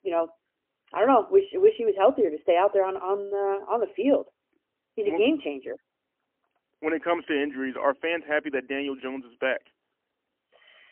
you know, I don't know, wish wish he was healthier to stay out there on, on the on the field. He's a when, game changer. When it comes to injuries, are fans happy that Daniel Jones is back?